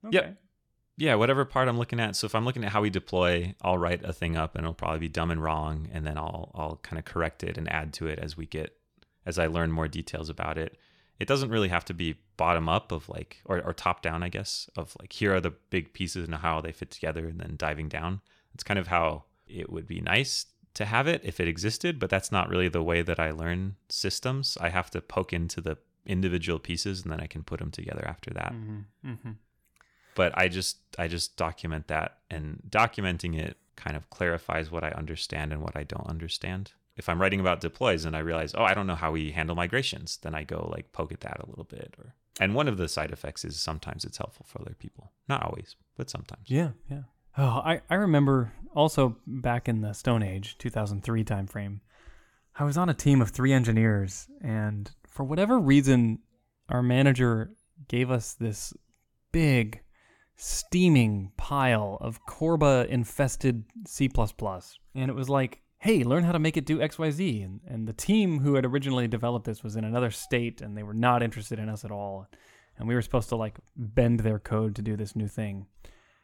Yeah. Yeah, whatever part I'm looking at. So if I'm looking at how we deploy, I'll write a thing up and it'll probably be dumb and wrong. And then I'll, I'll kind of correct it and add to it as we get, as I learn more details about it. It doesn't really have to be bottom up of like, or, or top down, I guess, of like, here are the big pieces and how they fit together and then diving down. It's kind of how it would be nice to have it if it existed, but that's not really the way that I learn systems. I have to poke into the individual pieces and then I can put them together after that. Mm-hmm. mm-hmm. But I just I just document that and documenting it kind of clarifies what I understand and what I don't understand. If I'm writing about deploys and I realize, oh, I don't know how we handle migrations, then I go like poke at that a little bit. Or... And one of the side effects is sometimes it's helpful for other people. Not always, but sometimes. Yeah. Yeah. Oh, I, I remember also back in the Stone Age 2003 timeframe, I was on a team of three engineers. And for whatever reason, our manager gave us this big, Steaming pile of Corba infested C. And it was like, hey, learn how to make it do XYZ. And, and the team who had originally developed this was in another state and they were not interested in us at all. And we were supposed to like bend their code to do this new thing.